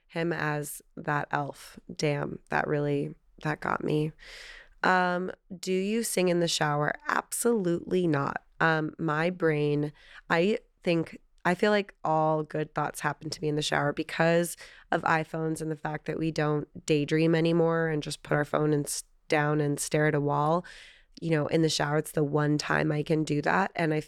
him as that elf. Damn, that really, that got me. Um, do you sing in the shower? Absolutely not. Um, my brain, I think, I feel like all good thoughts happen to me in the shower because of iPhones and the fact that we don't daydream anymore and just put our phone in, down and stare at a wall. You know, in the shower, it's the one time I can do that. And I